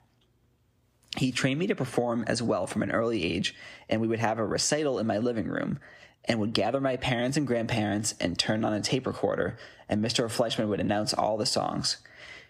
He trained me to perform as well from an early age, and we would have a recital in my living-room and would gather my parents and grandparents and turn on a tape recorder and Mr. Fleshman would announce all the songs